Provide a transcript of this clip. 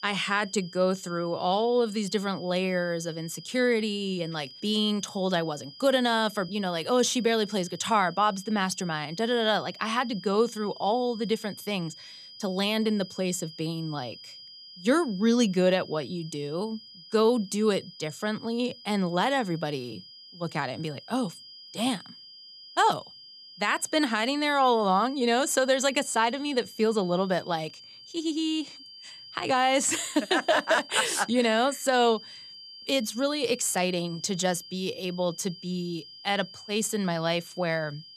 I had to go through all of these different layers of insecurity and like being told I wasn't good enough, or, you know, like, oh, she barely plays guitar, Bob's the mastermind, da da da da. Like, I had to go through all the different things to land in the place of being like, you're really good at what you do, go do it differently and let everybody look at it and be like, oh, f- damn. Oh, that's been hiding there all along, you know? So there's like a side of me that feels a little bit like, hee hee hee. Hi, guys. you know, so it's really exciting to just be able to be at a place in my life where